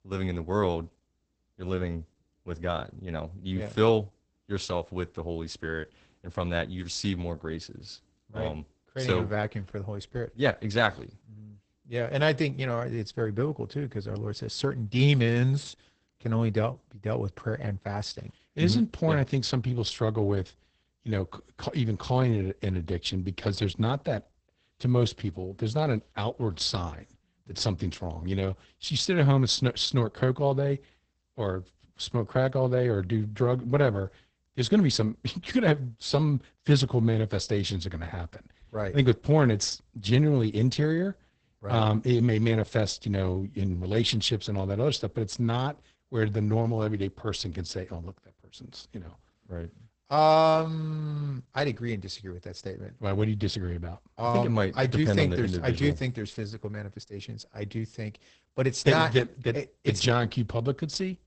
living in the world you're living with god you know you yeah. fill yourself with the holy spirit and from that you receive more graces right. um, creating so, a vacuum for the holy spirit yeah exactly mm-hmm. yeah and i think you know it's very biblical too because our lord says certain demons can only dealt, be dealt with prayer and fasting it is important yeah. i think some people struggle with you know c- c- even calling it an addiction because there's not that to most people there's not an outward sign that something's wrong, you know. She so sit at home and snort, snort coke all day, or smoke crack all day, or do drug, whatever. There's going to be some. You're going to have some physical manifestations are going to happen, right? I think with porn, it's generally interior. Right. Um, it may manifest, you know, in relationships and all that other stuff, but it's not where the normal everyday person can say, "Oh, look, that person's," you know, right. Um, I'd agree and disagree with that statement. Why? What do you disagree about? Um, I think it might I do think on the there's individual. I do think there's physical manifestations. I do think, but it's that, not that, that it, it's, the John Q public could see?